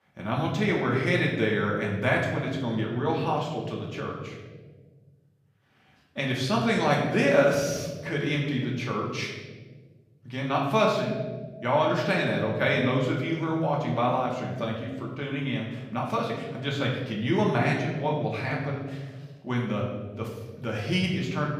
And I'm going to tell you, we're headed there, and that's when it's going to get real hostile to the church. And if something like this could empty the church, again, not fussing. Y'all understand that, okay? And those of you who are watching by live stream, thank you for tuning in. I'm not fussing. I'm just saying, can you imagine what will happen when the the, the heat is turning.